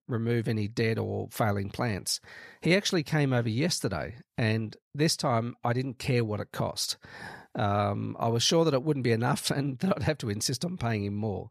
remove any dead or failing plants. He actually came over yesterday, and this time I didn't care what it cost. Um, I was sure that it wouldn't be enough and that I'd have to insist on paying him more.